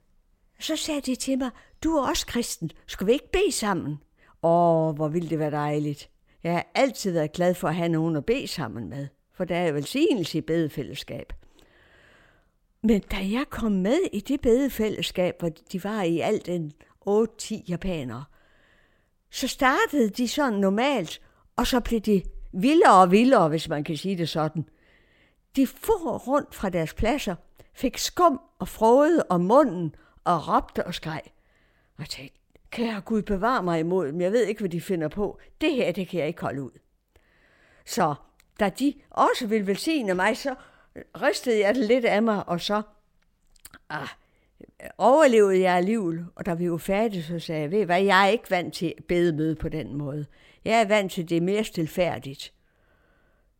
så sagde de til mig, du er også kristen, skal vi ikke bede sammen? Åh, hvor ville det være dejligt. Jeg har altid været glad for at have nogen at bede sammen med, for der er velsignelse i bedefællesskab. Men da jeg kom med i det bedefællesskab, hvor de var i alt en 8-10 japanere, så startede de sådan normalt, og så blev de vildere og vildere, hvis man kan sige det sådan. De for rundt fra deres pladser, fik skum og frode og munden og råbte og skreg. Og jeg tænkte, kan Gud bevare mig imod dem? Jeg ved ikke, hvad de finder på. Det her, det kan jeg ikke holde ud. Så da de også ville velsigne mig, så ristede jeg det lidt af mig, og så ah, overlevede jeg livet, Og da vi var færdige, så sagde jeg, ved hvad, jeg er ikke vant til bedemøde på den måde. Jeg er vant til det mere stilfærdigt.